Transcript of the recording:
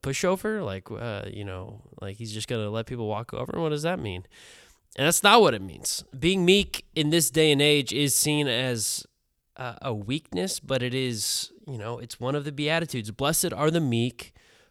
push over?" Like, uh, you know, like he's just gonna let people walk over. What does that mean? And that's not what it means. Being meek in this day and age is seen as uh, a weakness, but it is you know, it's one of the beatitudes. Blessed are the meek.